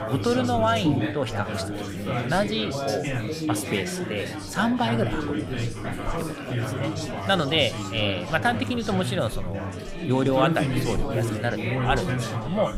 ボトルのワインと比較したときに同じこう、スペースで3倍ぐらい運べるということなんですね。なので、単的に言うともちろんその容量あたりの送料が安くなるっていうのもあるんですけれども、